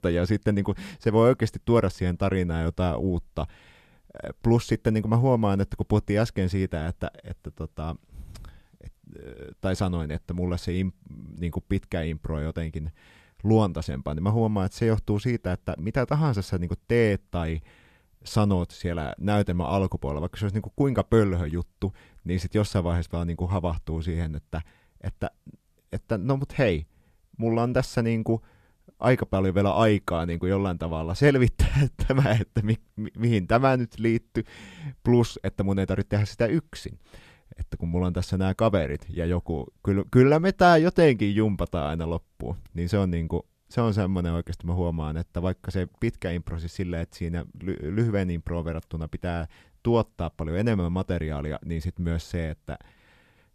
ja sitten niin kuin se voi oikeasti tuoda siihen tarinaan jotain uutta. Plus sitten, niin kuin mä huomaan, että kun puhuttiin äsken siitä, että, että tota tai sanoin, että mulle se imp- niinku pitkä impro jotenkin luontaisempaa, niin mä huomaan, että se johtuu siitä, että mitä tahansa sä niinku teet tai sanot siellä näytelmän alkupuolella, vaikka se olisi niinku kuinka pölhä juttu, niin sit jossain vaiheessa vaan niinku havahtuu siihen, että, että, että no mut hei, mulla on tässä niinku aika paljon vielä aikaa niinku jollain tavalla selvittää tämä, että mi, mi, mihin tämä nyt liittyy, plus, että mun ei tarvitse tehdä sitä yksin. Että kun mulla on tässä nämä kaverit ja joku, kyllä, kyllä me tää jotenkin jumpataan aina loppuun. Niin se on niinku, semmoinen oikeasti, mä huomaan, että vaikka se pitkä improsi sille, silleen, että siinä lyhyen improon pitää tuottaa paljon enemmän materiaalia, niin sitten myös se, että,